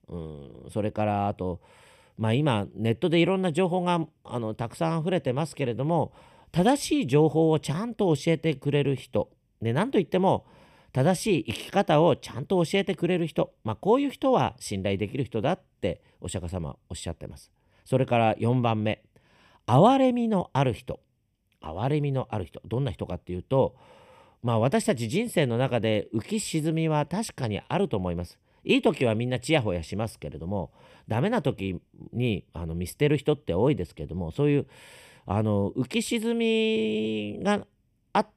ん、それからあと、まあ、今ネットでいろんな情報があのたくさんあふれてますけれども正しい情報をちゃんと教えてくれる人で、ね、何といっても正しい生き方をちゃんと教えてくれる人、まあ、こういう人は信頼できる人だっておお釈迦様っっしゃってますそれから4番目哀れみのある人哀れみのある人どんな人かっていうと、まあ、私たち人生の中で浮き沈みは確かにあると思いますいい時はみんなチヤホヤしますけれどもダメな時にあの見捨てる人って多いですけれどもそういうあの浮き沈みがあっ